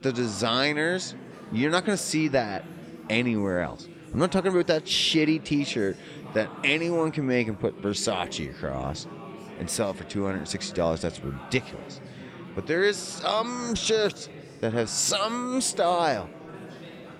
the designers, you're not going to see that anywhere else. I'm not talking about that shitty t shirt that anyone can make and put Versace across and sell it for $260. That's ridiculous. But there is some shirts that have some style